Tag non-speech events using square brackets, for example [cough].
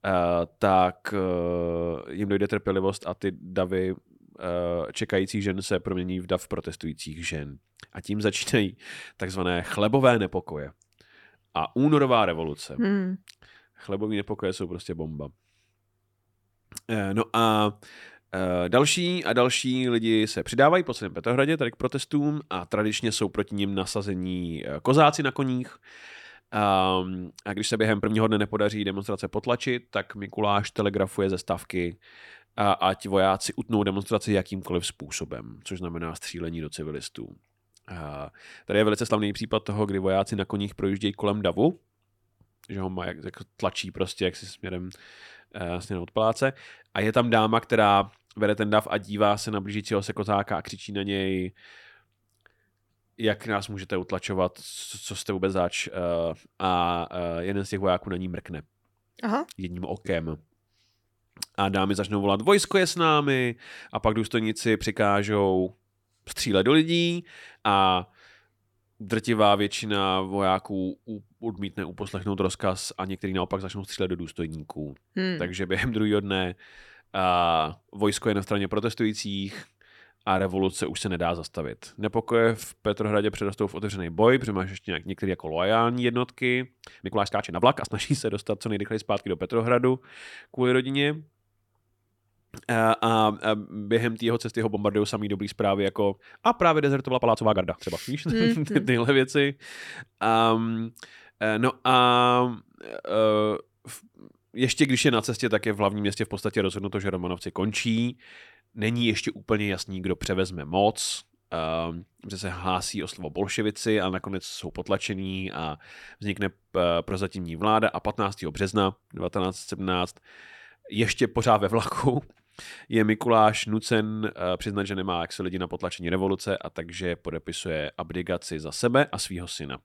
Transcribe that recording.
tak jim dojde trpělivost a ty davy čekajících žen se promění v dav protestujících žen. A tím začínají takzvané chlebové nepokoje. A únorová revoluce. Hmm. Chlebové nepokoje jsou prostě bomba. No a Další a další lidi se přidávají po celém Petrohradě tady k protestům a tradičně jsou proti ním nasazení kozáci na koních. A když se během prvního dne nepodaří demonstrace potlačit, tak Mikuláš telegrafuje ze stavky, a ať vojáci utnou demonstraci jakýmkoliv způsobem, což znamená střílení do civilistů. A tady je velice slavný případ toho, kdy vojáci na koních projíždějí kolem Davu, že ho tlačí prostě jaksi směrem od pláce. A je tam dáma, která vede ten dav a dívá se na blížícího se kozáka a křičí na něj, jak nás můžete utlačovat, co jste vůbec zač. A jeden z těch vojáků na ní mrkne. Aha. Jedním okem. A dámy začnou volat, vojsko je s námi a pak důstojníci přikážou střílet do lidí a Drtivá většina vojáků odmítne uposlechnout rozkaz a některý naopak začnou střílet do důstojníků. Hmm. Takže během druhého dne vojsko je na straně protestujících a revoluce už se nedá zastavit. Nepokoje v Petrohradě předostou v otevřený boj, nějak některé jako loajální jednotky. Mikuláš skáče na vlak a snaží se dostat co nejrychleji zpátky do Petrohradu kvůli rodině. A, a během tého cesty ho bombardují samý dobrý zprávy jako a právě dezertovala palácová garda, třeba. Víš, hmm, hmm. [laughs] tyhle věci. Um, no a uh, v, ještě když je na cestě, tak je v hlavním městě v podstatě rozhodnuto, že Romanovci končí. Není ještě úplně jasný, kdo převezme moc, um, že se hlásí o slovo bolševici a nakonec jsou potlačení a vznikne prozatímní vláda a 15. března 1917 ještě pořád ve vlaku, je Mikuláš nucen přiznat, že nemá jak se lidi na potlačení revoluce a takže podepisuje abdigaci za sebe a svého syna.